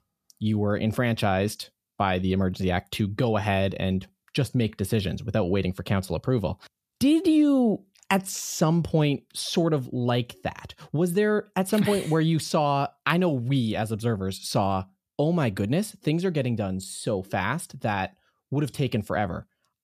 you were enfranchised by the Emergency Act to go ahead and. Just make decisions without waiting for council approval. Did you at some point sort of like that? Was there at some point where you saw, I know we as observers saw, oh my goodness, things are getting done so fast that would have taken forever.